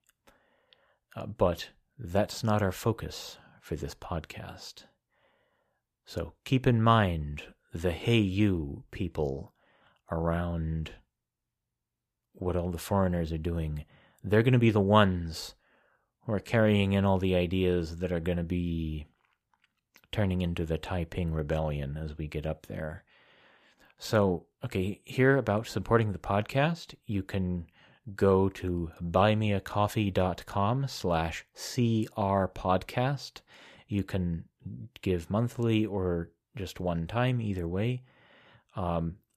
Uh, but that's not our focus for this podcast. So keep in mind the Hey You people around what all the foreigners are doing. They're going to be the ones who are carrying in all the ideas that are going to be turning into the Taiping Rebellion as we get up there so okay here about supporting the podcast you can go to buymeacoffee.com slash cr you can give monthly or just one time either way um